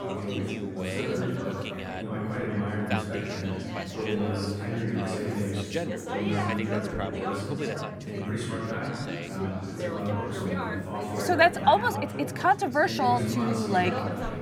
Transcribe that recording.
new way of looking at foundational questions. Of of gender, yeah. I think that's probably hopefully that's not too controversial to say. So that's almost it's, it's controversial to like